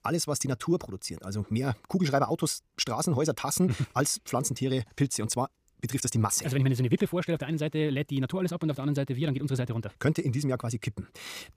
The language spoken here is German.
alles, was die Natur produziert. Also mehr Kugelschreiber, Autos, Straßen, Häuser, Tassen als Pflanzen, Tiere, Pilze. Und zwar Betrifft das die Masse? Also wenn ich mir so eine Wippe vorstelle, auf der einen Seite lädt die Natur alles ab und auf der anderen Seite wir, dann geht unsere Seite runter. Könnte in diesem Jahr quasi kippen.